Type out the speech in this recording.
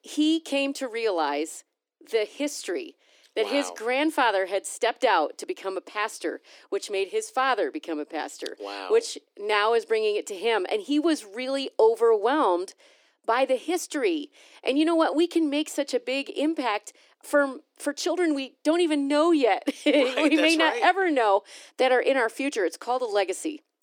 he came to realize the history that wow. his grandfather had stepped out to become a pastor which made his father become a pastor wow. which now is bringing it to him and he was really overwhelmed by the history and you know what we can make such a big impact for, for children we don't even know yet right, we may not right. ever know that are in our future it's called a legacy